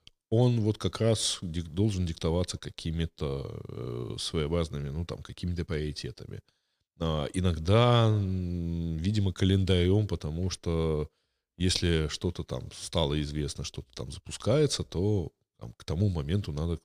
он вот как раз должен диктоваться какими-то своеобразными, ну, там, какими-то приоритетами, а иногда, видимо, календарем, потому что если что-то там стало известно, что-то там запускается, то... Там, к тому моменту